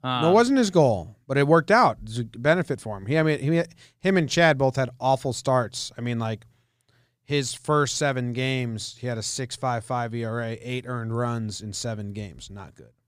Uh-huh. No, it wasn't his goal, but it worked out it was a benefit for him he I mean he, him and Chad both had awful starts I mean like his first seven games he had a six five five era eight earned runs in seven games not good